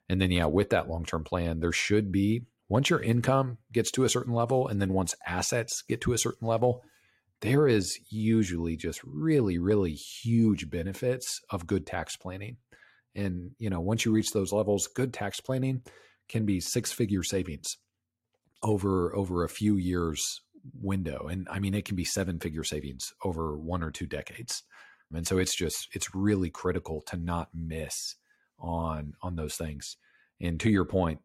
And then, yeah, with that long term plan, there should be, once your income gets to a certain level, and then once assets get to a certain level, there is usually just really, really huge benefits of good tax planning. And, you know, once you reach those levels, good tax planning can be six figure savings over, over a few years window. And I mean, it can be seven figure savings over one or two decades. And so it's just, it's really critical to not miss on on those things. And to your point,